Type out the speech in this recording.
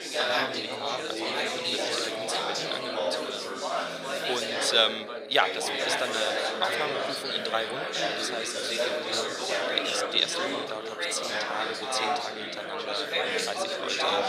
an der UDK, also an der Universität der Künste in Berlin angenommen zu werden. Und ähm, ja, das ist dann eine Aufnahmeprüfung in drei Runden. Das heißt, ähm, der erst, die erste Runde dauert, glaube ich, zehn Tage, wo zehn Tage hintereinander ähm, 30 Leute